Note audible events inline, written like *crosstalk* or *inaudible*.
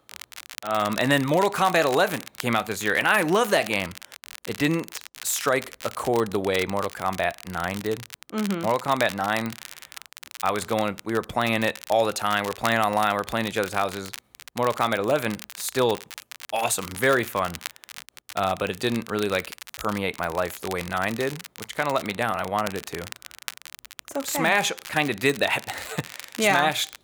Um, and then Mortal Kombat 11 came out this year, and I love that game. It didn't strike a chord the way Mortal Kombat 9 did. Mm-hmm. Mortal Kombat 9, I was going. We were playing it all the time. We we're playing online. We we're playing each other's houses. Mortal Kombat 11 still awesome, very fun, uh, but it didn't really like permeate my life the way Nine did, which kind of let me down. I wanted it to. It's okay. Smash kind of did that. Yeah. *laughs* Smash